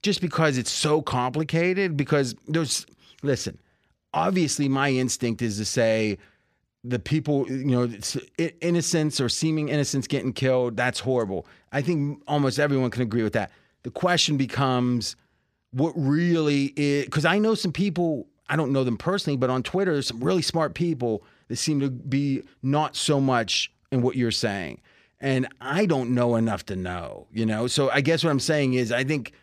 just because it's so complicated. Because there's, listen, obviously, my instinct is to say the people, you know, it's innocence or seeming innocence getting killed, that's horrible. I think almost everyone can agree with that. The question becomes what really is, because I know some people, I don't know them personally, but on Twitter, there's some really smart people. They seem to be not so much in what you're saying. And I don't know enough to know, you know? So I guess what I'm saying is I think,